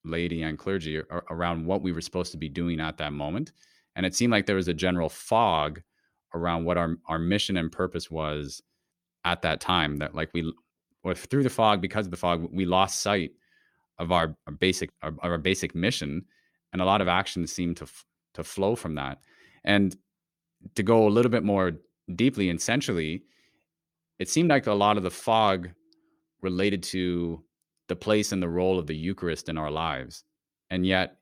lady and clergy or, or around what we were supposed to be doing at that moment and it seemed like there was a general fog around what our our mission and purpose was at that time that like we were through the fog because of the fog we lost sight of our, our basic our, our basic mission and a lot of actions seemed to f- to flow from that. And to go a little bit more deeply and centrally, it seemed like a lot of the fog related to the place and the role of the Eucharist in our lives. And yet